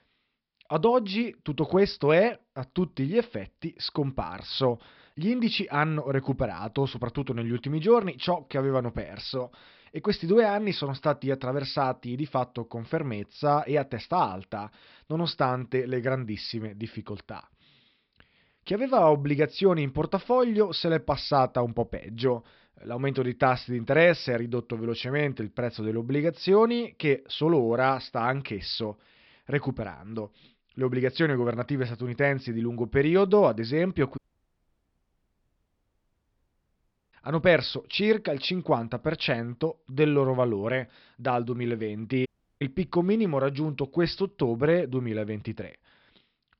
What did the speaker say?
Ad oggi tutto questo è, a tutti gli effetti, scomparso. Gli indici hanno recuperato, soprattutto negli ultimi giorni, ciò che avevano perso, e questi due anni sono stati attraversati di fatto con fermezza e a testa alta, nonostante le grandissime difficoltà. Chi aveva obbligazioni in portafoglio se l'è passata un po' peggio. L'aumento dei tassi di interesse ha ridotto velocemente il prezzo delle obbligazioni che solo ora sta anch'esso recuperando. Le obbligazioni governative statunitensi di lungo periodo, ad esempio, quindi hanno perso circa il 50% del loro valore dal 2020, il picco minimo raggiunto quest'ottobre 2023.